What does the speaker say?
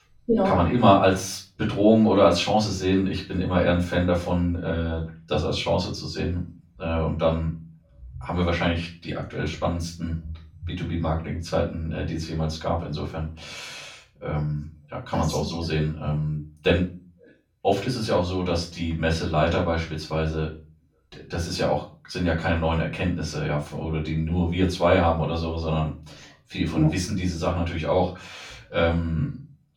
Kann man immer als Bedrohung oder als Chance sehen. Ich bin immer eher ein Fan davon, äh, das als Chance zu sehen. Äh, und dann haben wir wahrscheinlich die aktuell spannendsten B2B-Marketing-Zeiten, äh, die es jemals gab. Insofern ähm, ja, kann man es auch super. so sehen. Ähm, denn oft ist es ja auch so, dass die Messeleiter beispielsweise... Das ist ja auch, sind ja keine neuen Erkenntnisse ja oder die nur wir zwei haben oder so, sondern viele von ja. wissen diese Sachen natürlich auch. Ähm,